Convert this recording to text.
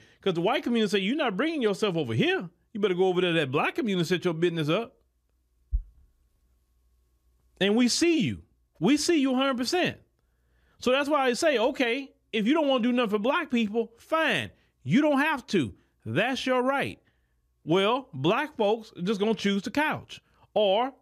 the white community say, you're not bringing yourself over here. you better go over there to that black community and set your business up. and we see you. we see you 100%. so that's why i say, okay, if you don't want to do nothing for black people, fine. You don't have to. That's your right. Well, black folks are just going to choose to couch or